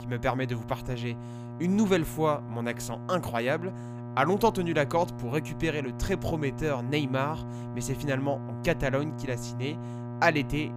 me permet de vous partager une nouvelle fois mon accent incroyable, a longtemps tenu la corde pour récupérer le très prometteur Neymar, mais c'est finalement en Catalogne qu'il a signé, à l'été